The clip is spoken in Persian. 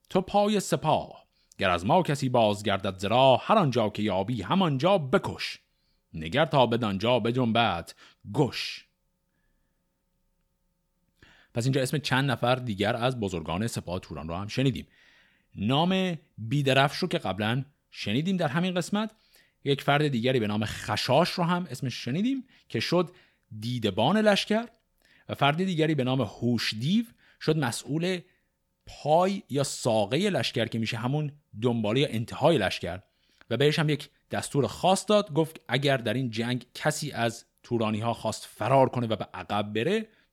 تو پای سپاه گر از ما کسی بازگردد زرا هر آنجا که یابی همانجا بکش نگر تا بدانجا به بعد گش پس اینجا اسم چند نفر دیگر از بزرگان سپاه توران رو هم شنیدیم نام بیدرفش رو که قبلا شنیدیم در همین قسمت یک فرد دیگری به نام خشاش رو هم اسمش شنیدیم که شد دیدبان لشکر و فرد دیگری به نام هوشدیو شد مسئول پای یا ساقه لشکر که میشه همون دنباله یا انتهای لشکر و بهش هم یک دستور خاص داد گفت اگر در این جنگ کسی از تورانی ها خواست فرار کنه و به عقب بره